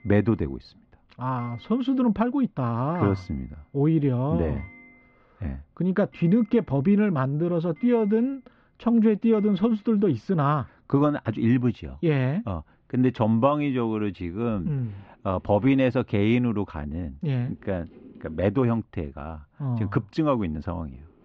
매도되고 있습니다. 아 선수들은 팔고 있다. 그렇습니다. 오히려 네. 그러니까 뒤늦게 법인을 만들어서 뛰어든 청주에 뛰어든 선수들도 있으나 그건 아주 일부지요. 예. 어. 근데 전방위적으로 지금 음. 어, 법인에서 개인으로 가는, 예. 그러니까, 그러니까 매도 형태가 어. 지금 급증하고 있는 상황이에요.